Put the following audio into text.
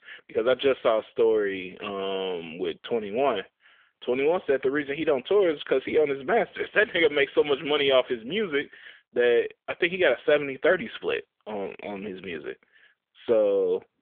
because I just saw a story, um, with 21, 21 said the reason he don't tour is because he owns his masters. That nigga makes so much money off his music that I think he got a 70 30 split on on his music. So.